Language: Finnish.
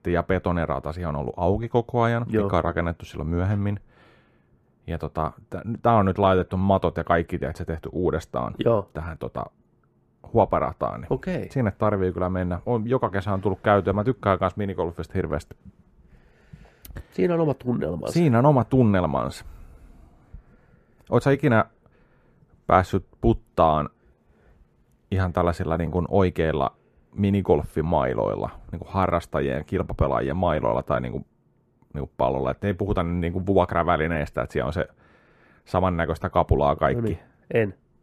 ja betoneraata, siihen on ollut auki koko ajan, jotka on rakennettu silloin myöhemmin. Ja tota, tää on nyt laitettu matot ja kaikki että se tehty uudestaan. Joo. Tähän tota huoparataa, niin tarvii kyllä mennä. On, joka kesä on tullut käytöön. Mä tykkään myös minigolfista hirveästi. Siinä on oma tunnelmansa. Siinä on oma tunnelmansa. Oletko ikinä päässyt puttaan ihan tällaisilla niin oikeilla minigolfimailoilla, niin kuin harrastajien, kilpapelaajien mailoilla tai niin kuin, niin kuin pallolla? Et ei puhuta niin kuin että siellä on se samannäköistä kapulaa kaikki. No niin, en.